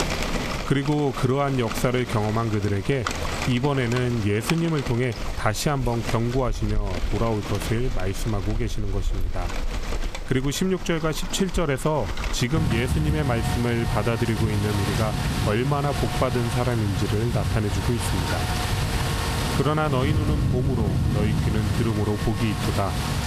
그리고 그러한 역사를 경험한 그들에게 이번에는 예수님을 통해 다시 한번 경고하시며 돌아올 것을 말씀하고 계시는 것입니다. 그리고 16절과 17절에서 지금 예수님의 말씀을 받아들이고 있는 우리가 얼마나 복받은 사람인지를 나타내주고 있습니다. 그러나 너희 눈은 봄으로 너희 귀는 들음으로 복이 있도다.